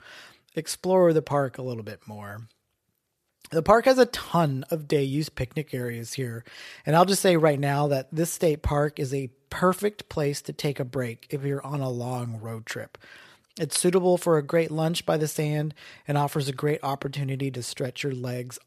explore the park a little bit more. The park has a ton of day use picnic areas here, and I'll just say right now that this state park is a perfect place to take a break if you're on a long road trip. It's suitable for a great lunch by the sand and offers a great opportunity to stretch your legs